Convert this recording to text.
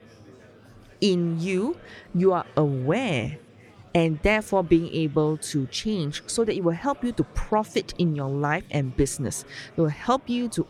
in you, you are aware. And therefore, being able to change so that it will help you to profit in your life and business. It will help you to